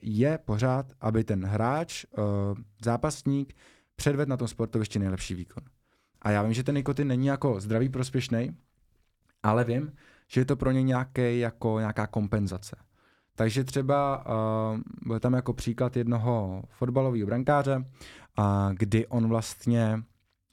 je pořád, aby ten hráč, zápasník, předvedl na tom sportoviště nejlepší výkon. A já vím, že ten nikoty není jako zdravý prospěšný. Ale vím, že je to pro ně nějaký, jako nějaká kompenzace. Takže, třeba uh, byl tam jako příklad jednoho fotbalového brankáře, uh, kdy on vlastně